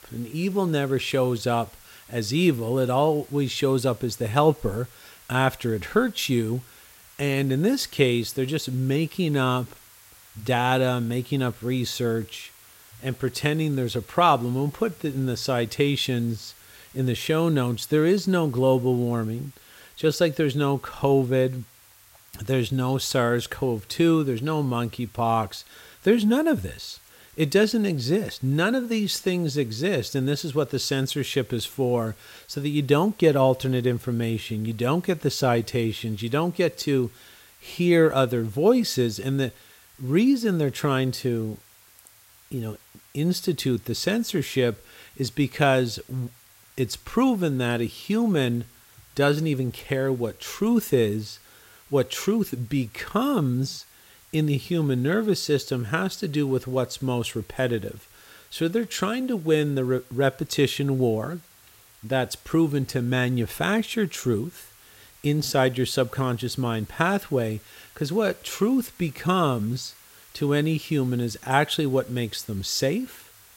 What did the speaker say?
and evil never shows up as evil it always shows up as the helper after it hurts you and in this case, they're just making up data, making up research, and pretending there's a problem. We'll put in the citations in the show notes. There is no global warming, just like there's no COVID, there's no SARS CoV 2, there's no monkeypox, there's none of this it doesn't exist none of these things exist and this is what the censorship is for so that you don't get alternate information you don't get the citations you don't get to hear other voices and the reason they're trying to you know institute the censorship is because it's proven that a human doesn't even care what truth is what truth becomes in the human nervous system has to do with what's most repetitive. So they're trying to win the re- repetition war that's proven to manufacture truth inside your subconscious mind pathway because what truth becomes to any human is actually what makes them safe,